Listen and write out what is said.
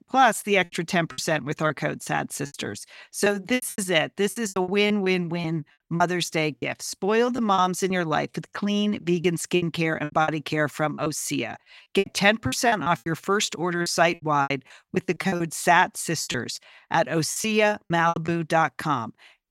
plus the extra 10% with our code sad sisters. So this is it. This is a win-win-win Mother's Day gift. Spoil the moms in your life with clean vegan skincare and body care from Osea. Get 10% off your first order site-wide with the code sad sisters at oseamalibu.com.